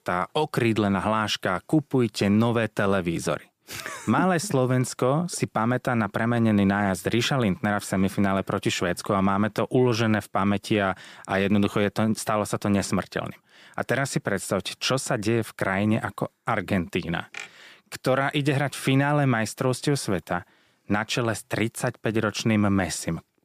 tá okrídlená hláška, kupujte nové televízory. Malé Slovensko si pamätá na premenený nájazd Ríša Lindnera v semifinále proti Švédsku a máme to uložené v pamäti a, a jednoducho je to, stalo sa to nesmrteľným. A teraz si predstavte, čo sa deje v krajine ako Argentína, ktorá ide hrať v finále majstrovstiev sveta na čele s 35-ročným mesím,